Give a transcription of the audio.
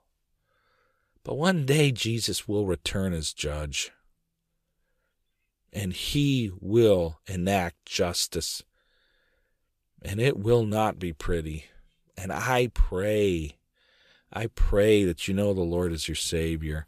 But one day, Jesus will return as judge, and he will enact justice. And it will not be pretty. And I pray, I pray that you know the Lord is your Savior